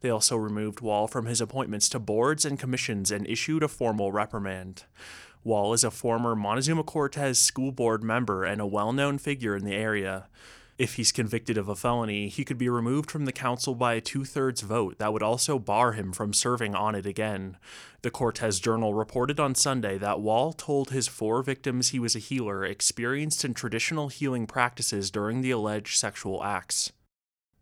they also removed wall from his appointments to boards and commissions and issued a formal reprimand Wall is a former Montezuma Cortez school board member and a well known figure in the area. If he's convicted of a felony, he could be removed from the council by a two thirds vote that would also bar him from serving on it again. The Cortez Journal reported on Sunday that Wall told his four victims he was a healer experienced in traditional healing practices during the alleged sexual acts.